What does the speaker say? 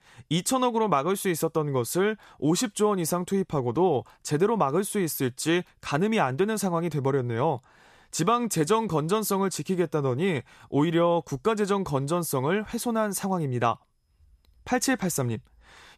2천억으로 막을 수 있었던 것을 50조 원 이상 투입하고도 제대로 막을 수 있을지 가늠이 안 되는 상황이 돼버렸네요. 지방 재정 건전성을 지키겠다더니 오히려 국가재정 건전성을 훼손한 상황입니다. 8783님